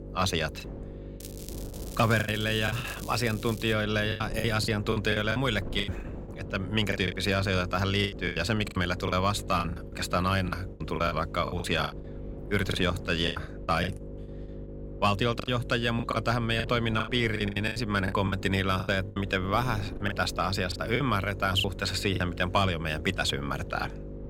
asiat kavereille ja asiantuntijoille ja ei-asiantuntijoille ja muillekin, että minkä tyyppisiä asioita tähän liittyy ja se mikä meillä tulee vastaan oikeastaan aina, kun tulee vaikka uusia yritysjohtajia tai valtiolta johtajia mukaan tähän meidän toiminnan piiriin, niin ensimmäinen kommentti niillä on se, että miten vähän me tästä asiasta ymmärretään suhteessa siihen, miten paljon meidän pitäisi ymmärtää.